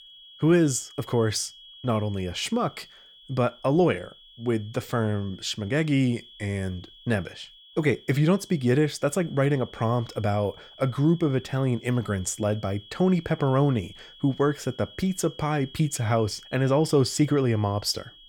who is, of course, not only a schmuck, but a lawyer with the firm Schmagegi and Nebish. Okay, if you don't speak Yiddish, that's like writing a prompt about a group of Italian immigrants led by Tony Pepperoni, who works at the Pizza Pie Pizza House and is also secretly a mobster.